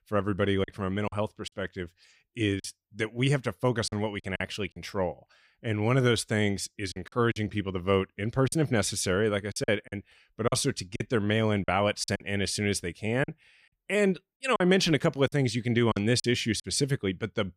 for everybody like from a mental health perspective is that we have to focus on what we can actually control and one of those things is encouraging people to vote in person if necessary like i said and but also to get their mail in ballots sent in as soon as they can and you know i mentioned a couple of things you can do on this issue specifically but the